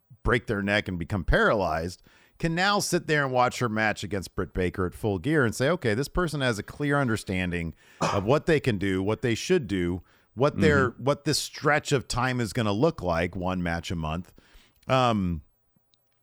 break their neck and become paralyzed can now sit there and watch her match against Britt Baker at full gear and say, okay, this person has a clear understanding of what they can do, what they should do what they're, mm-hmm. what this stretch of time is going to look like one match a month um,